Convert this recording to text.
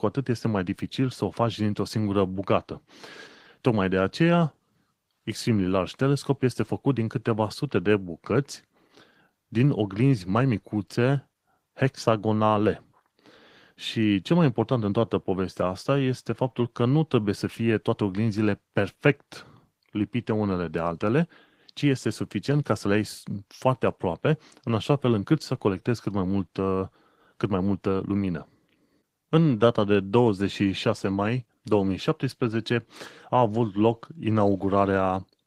atât este mai dificil să o faci dintr-o singură bucată. Tocmai de aceea, Extremely Large Telescope este făcut din câteva sute de bucăți, din oglinzi mai micuțe, hexagonale. Și ce mai important în toată povestea asta este faptul că nu trebuie să fie toate oglinzile perfect lipite unele de altele, ci este suficient ca să le ai foarte aproape, în așa fel încât să colectezi cât mai mult cât mai multă lumină. În data de 26 mai 2017 a avut loc inaugurarea